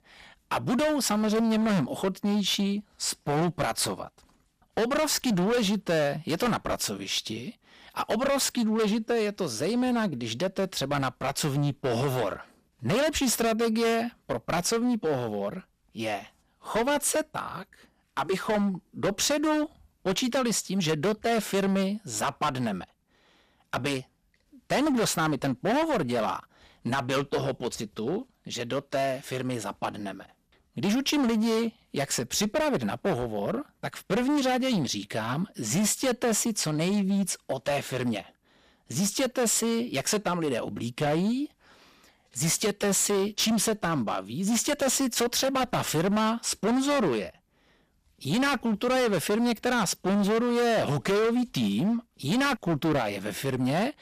a budou samozřejmě mnohem ochotnější spolupracovat. Obrovsky důležité je to na pracovišti a obrovsky důležité je to zejména, když jdete třeba na pracovní pohovor. Nejlepší strategie pro pracovní pohovor je chovat se tak, abychom dopředu počítali s tím, že do té firmy zapadneme. Aby ten, kdo s námi ten pohovor dělá, nabil toho pocitu, že do té firmy zapadneme. Když učím lidi, jak se připravit na pohovor, tak v první řádě jim říkám, zjistěte si co nejvíc o té firmě. Zjistěte si, jak se tam lidé oblíkají, zjistěte si, čím se tam baví, zjistěte si, co třeba ta firma sponzoruje. Jiná kultura je ve firmě, která sponzoruje hokejový tým, jiná kultura je ve firmě,